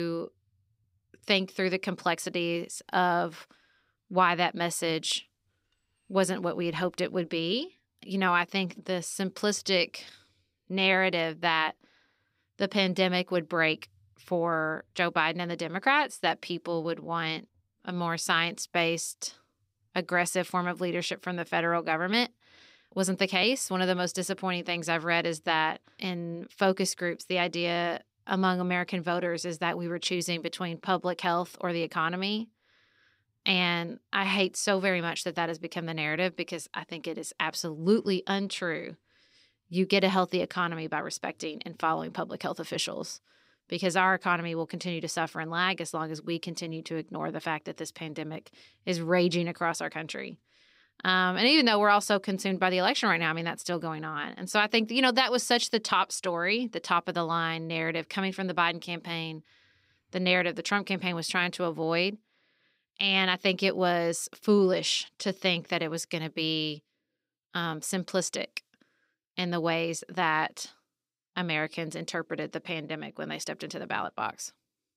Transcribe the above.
think through the complexities of why that message wasn't what we had hoped it would be. You know, I think the simplistic narrative that the pandemic would break for Joe Biden and the Democrats, that people would want a more science based, aggressive form of leadership from the federal government. Wasn't the case. One of the most disappointing things I've read is that in focus groups, the idea among American voters is that we were choosing between public health or the economy. And I hate so very much that that has become the narrative because I think it is absolutely untrue. You get a healthy economy by respecting and following public health officials because our economy will continue to suffer and lag as long as we continue to ignore the fact that this pandemic is raging across our country. Um, and even though we're also consumed by the election right now i mean that's still going on and so i think you know that was such the top story the top of the line narrative coming from the biden campaign the narrative the trump campaign was trying to avoid and i think it was foolish to think that it was going to be um, simplistic in the ways that americans interpreted the pandemic when they stepped into the ballot box.